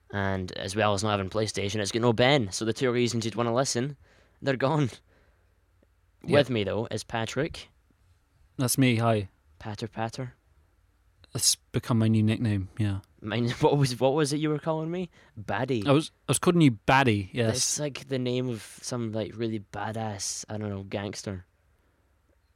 And as well as not having PlayStation, it's got no Ben. So the two reasons you'd want to listen, they're gone. Yeah. With me though is Patrick. That's me. Hi, Patter Patter. That's become my new nickname. Yeah. what was what was it you were calling me, Baddie? I was I was calling you Baddie. Yes. It's like the name of some like really badass. I don't know gangster.